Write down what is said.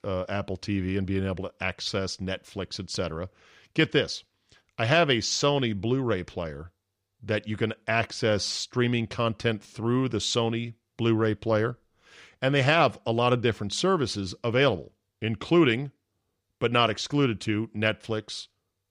uh, Apple TV and being able to access Netflix, etc. Get this, I have a Sony Blu-ray player that you can access streaming content through the Sony Blu-ray player, and they have a lot of different services available, including, but not excluded to Netflix,